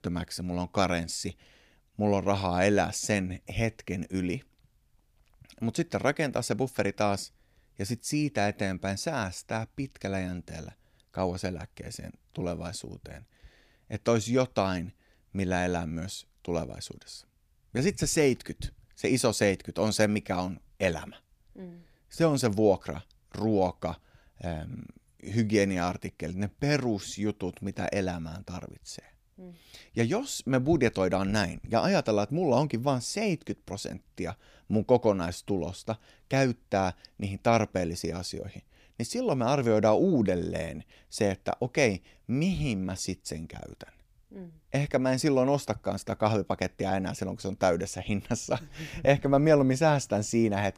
mulla on karenssi, mulla on rahaa elää sen hetken yli. Mutta sitten rakentaa se bufferi taas ja sitten siitä eteenpäin säästää pitkällä jänteellä kauas eläkkeeseen tulevaisuuteen, että olisi jotain, millä elää myös tulevaisuudessa. Ja sitten se 70. Se iso 70 on se, mikä on elämä. Mm. Se on se vuokra, ruoka, ähm, hygieniaartikkelit, ne perusjutut, mitä elämään tarvitsee. Mm. Ja jos me budjetoidaan näin ja ajatellaan, että mulla onkin vain 70 prosenttia mun kokonaistulosta käyttää niihin tarpeellisiin asioihin, niin silloin me arvioidaan uudelleen se, että okei, okay, mihin mä sitten sen käytän? Mm. Ehkä mä en silloin ostakaan sitä kahvipakettia enää silloin, kun se on täydessä hinnassa. Ehkä mä mieluummin säästän siinä